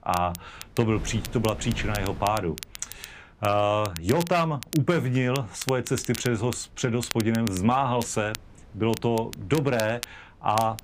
a to, byl, to byla příčina jeho pádu. Uh, jo, tam upevnil svoje cesty před, před hospodinem, zmáhal se, bylo to dobré a